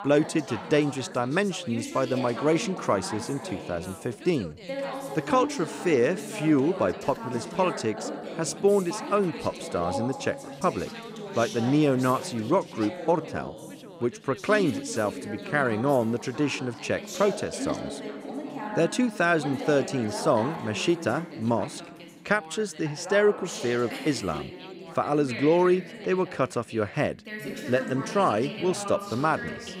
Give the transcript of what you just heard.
bloated to dangerous dimensions by the migration crisis in 2015 the culture of fear fueled by populist politics has spawned its own pop stars in the czech republic like the neo-nazi rock group ortel which proclaims itself to be carrying on the tradition of czech protest songs their 2013 song Meshita mosque captures the hysterical fear of islam for Allah's glory, they will cut off your head. Let them try, we'll stop the madness.